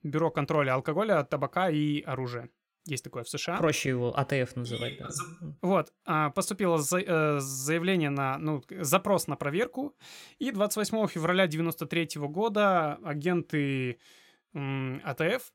Бюро контроля алкоголя, табака и оружия. Есть такое в США. Проще его АТФ называть. И... Да. Вот, поступило заявление на, ну, запрос на проверку, и 28 февраля 93 года агенты АТФ